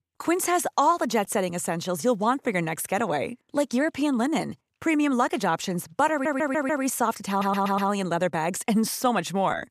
Quince has all the jet setting essentials you'll want for your next getaway, like European linen, premium luggage options, buttery soft Italian leather bags, and so much more.